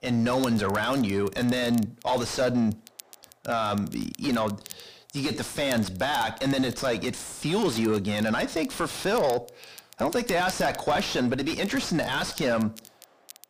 and no one's around you, and then all of a sudden, um, you know, you get the fans back and then it's like, it fuels you again. And I think for Phil, I don't think they asked that question, but it'd be interesting to ask him,